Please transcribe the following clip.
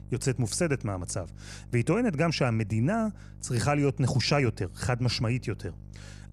יוצאת מופסדת מהמצב. והיא טוענת גם שהמדינה צריכה להיות נחושה יותר, חד משמעית יותר.